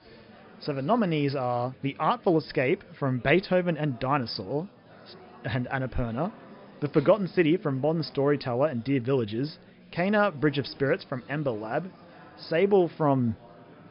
So, the nominees are The Artful Escape from Beethoven and Dinosaur and Annapurna, The Forgotten City from Bonn Storyteller and Dear Villages, Kana Bridge of Spirits from Ember Lab, Sable from